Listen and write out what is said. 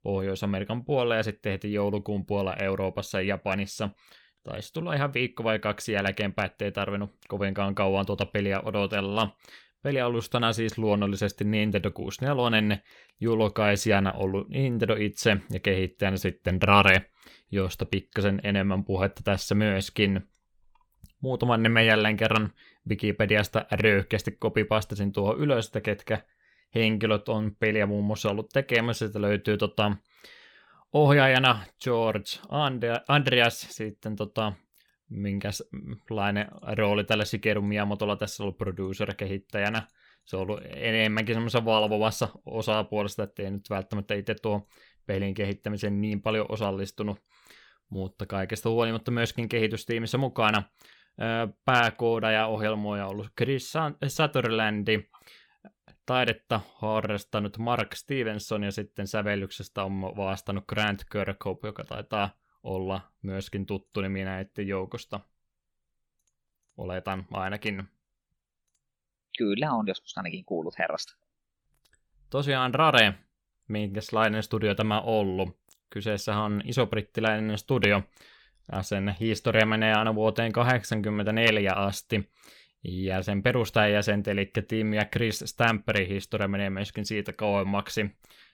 Pohjois-Amerikan puolella ja sitten heti joulukuun puolella Euroopassa ja Japanissa. Taisi tulla ihan viikko vai kaksi jälkeenpäin, ettei tarvinnut kovinkaan kauan tuota peliä odotella. Pelialustana siis luonnollisesti Nintendo 64 julkaisijana ollut Nintendo itse ja kehittäjänä sitten Rare, josta pikkasen enemmän puhetta tässä myöskin. Muutaman nimen jälleen kerran Wikipediasta röyhkeästi kopipastasin tuohon ylös, että ketkä henkilöt on peliä muun muassa ollut tekemässä. Sitä löytyy tota, ohjaajana George Ande- Andreas, sitten tota, minkälainen rooli tällä Shigeru olla tässä on ollut producer-kehittäjänä. Se on ollut enemmänkin semmoisessa valvovassa osapuolesta, ettei nyt välttämättä itse tuo pelin kehittämiseen niin paljon osallistunut, mutta kaikesta huolimatta myöskin kehitystiimissä mukana pääkooda ja ohjelmoja on ollut Chris Sutherlandi, taidetta harrastanut Mark Stevenson ja sitten sävellyksestä on vastannut Grant Kirkhope, joka taitaa olla myöskin tuttu nimi näiden joukosta. Oletan ainakin. Kyllä on joskus ainakin kuullut herrasta. Tosiaan Rare, minkälainen studio tämä ollut. on ollut. Kyseessä on iso brittiläinen studio, sen historia menee aina vuoteen 1984 asti. Ja sen perustajajäsent, eli Tim ja Chris Stamperin historia menee myöskin siitä kauemmaksi.